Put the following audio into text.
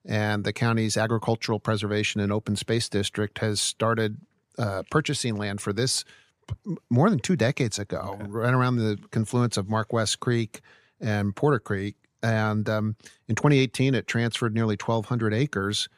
and the county's agricultural preservation and open space district has started uh, purchasing land for this more than two decades ago okay. right around the confluence of mark west creek and porter creek and um, in 2018 it transferred nearly